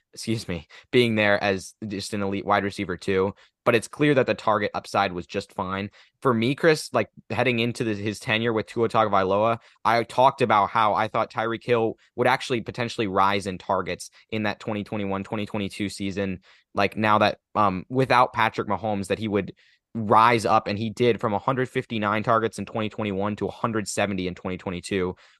excuse me, being there as just an elite wide receiver, too. But it's clear that the target upside was just fine for me, Chris. Like, heading into the, his tenure with Tua Vailoa, I talked about how I thought Tyree Hill would actually potentially rise in targets in that 2021 2022 season. Like, now that, um, without Patrick Mahomes, that he would. Rise up, and he did from 159 targets in 2021 to 170 in